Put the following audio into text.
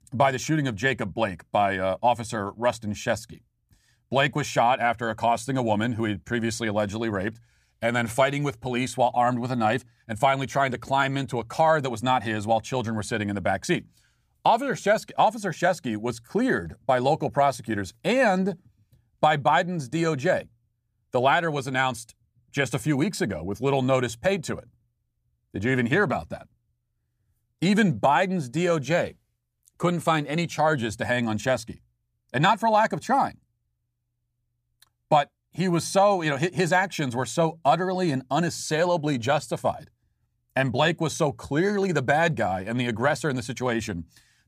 by the shooting of Jacob Blake by uh, Officer Rustin Sheskey. Blake was shot after accosting a woman who he'd previously allegedly raped and then fighting with police while armed with a knife and finally trying to climb into a car that was not his while children were sitting in the back seat. Officer Sheskey was cleared by local prosecutors and by Biden's DOJ. The latter was announced just a few weeks ago with little notice paid to it. Did you even hear about that? Even Biden's DOJ couldn't find any charges to hang on Chesky. And not for lack of trying. But he was so, you know, his actions were so utterly and unassailably justified. And Blake was so clearly the bad guy and the aggressor in the situation